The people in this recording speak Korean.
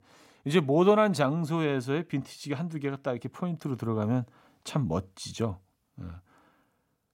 이제 모던한 장소에서의 빈티지가 한두 개가 딱 이렇게 포인트로 들어가면 참 멋지죠.